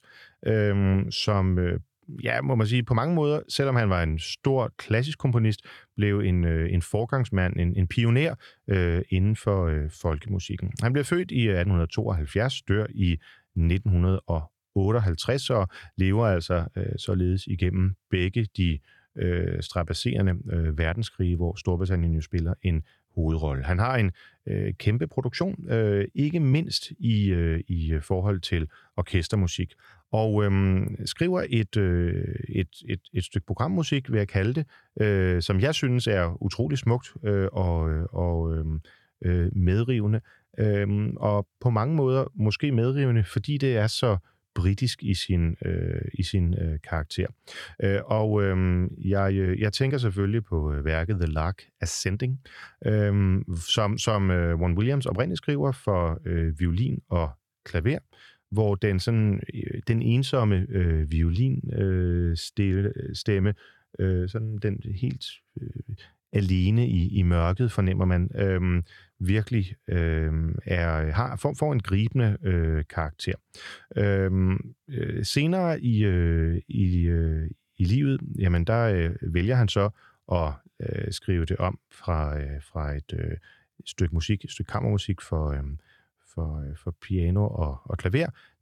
som øh, ja må man sige på mange måder, selvom han var en stor klassisk komponist, blev en øh, en forgangsmand, en en pioner øh, inden for øh, folkemusikken. Han blev født i 1872, dør i 1900 58 og lever altså øh, således igennem begge de øh, strabaserende øh, verdenskrige, hvor Storbritannien jo spiller en hovedrolle. Han har en øh, kæmpe produktion, øh, ikke mindst i øh, i forhold til orkestermusik, og øh, skriver et, øh, et, et, et stykke programmusik, vil jeg kalde det, øh, som jeg synes er utrolig smukt øh, og, og øh, medrivende, øh, og på mange måder måske medrivende, fordi det er så britisk i sin, øh, i sin øh, karakter. Øh, og øh, jeg jeg tænker selvfølgelig på værket The Lark Ascending. Øh, som som One øh, Williams oprindeligt skriver for øh, violin og klaver, hvor den sådan øh, den ensomme øh, violin øh, stemme, øh, sådan den helt øh, alene i i mørket fornemmer man øhm, virkelig øhm, er har får en gribende øh, karakter øhm, senere i øh, i øh, i livet jamen der øh, vælger han så at øh, skrive det om fra, øh, fra et, øh, stykke musik, et stykke musik stykke kammermusik for, øh, for, øh, for piano og og klaver